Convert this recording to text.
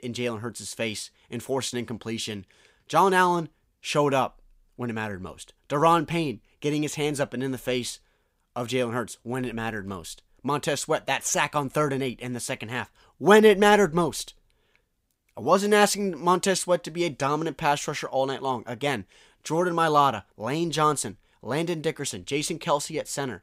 in Jalen Hurts' face and force an incompletion. John Allen showed up when it mattered most. Daron Payne getting his hands up and in the face of Jalen Hurts when it mattered most. Montez Sweat, that sack on third and eight in the second half, when it mattered most. I wasn't asking Montez Sweat to be a dominant pass rusher all night long. Again, Jordan Milata, Lane Johnson, Landon Dickerson, Jason Kelsey at center.